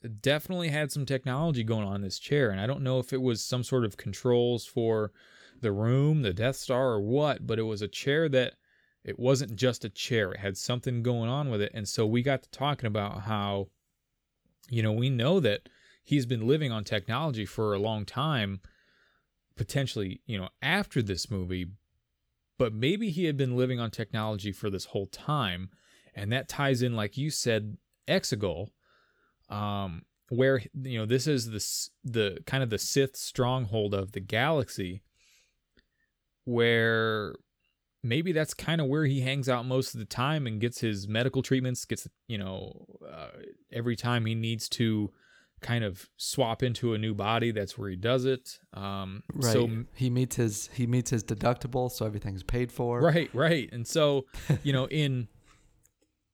Definitely had some technology going on in this chair, and I don't know if it was some sort of controls for. The room, the Death Star, or what? But it was a chair that—it wasn't just a chair. It had something going on with it. And so we got to talking about how, you know, we know that he's been living on technology for a long time, potentially, you know, after this movie. But maybe he had been living on technology for this whole time, and that ties in, like you said, Exegol, um, where you know this is the the kind of the Sith stronghold of the galaxy where maybe that's kind of where he hangs out most of the time and gets his medical treatments gets you know uh, every time he needs to kind of swap into a new body that's where he does it um, right so he meets his he meets his deductible so everything's paid for right right and so you know in